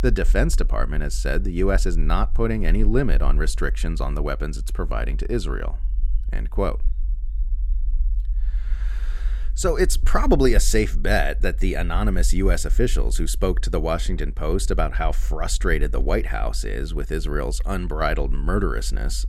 The Defense Department has said the US is not putting any limit on restrictions on the weapons it's providing to Israel. End quote. So it's probably a safe bet that the anonymous U.S. officials who spoke to the Washington Post about how frustrated the White House is with Israel's unbridled murderousness